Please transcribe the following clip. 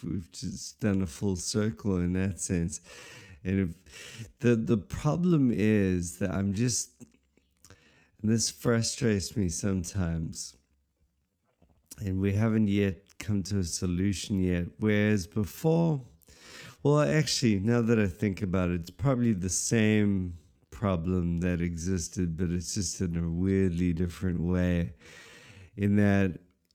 we've just done a full circle in that sense. And if, the the problem is that I'm just and this frustrates me sometimes, and we haven't yet come to a solution yet. Whereas before, well, actually, now that I think about it, it's probably the same problem that existed, but it's just in a weirdly different way, in that.